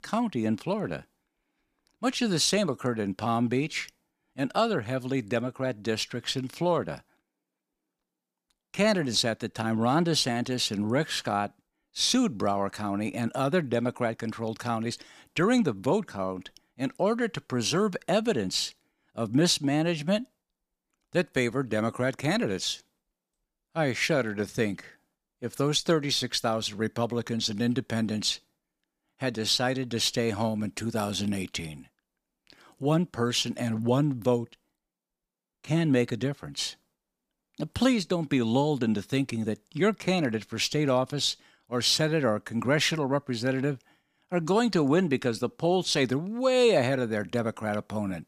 county in Florida. Much of the same occurred in Palm Beach and other heavily Democrat districts in Florida. Candidates at the time, Ron DeSantis and Rick Scott, sued Broward County and other Democrat controlled counties during the vote count in order to preserve evidence of mismanagement that favored Democrat candidates. I shudder to think if those 36000 republicans and independents had decided to stay home in 2018, one person and one vote can make a difference. Now, please don't be lulled into thinking that your candidate for state office or senate or congressional representative are going to win because the polls say they're way ahead of their democrat opponent.